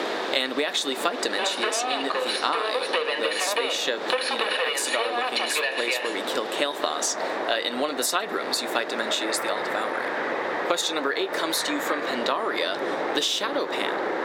And we actually fight Dementius in The Eye, the spaceship, you know, Exodar looking place where we kill Kalthos. Uh, in one of the side rooms, you fight Dementius the All Devouring. Question number eight comes to you from Pandaria. The Shadowpan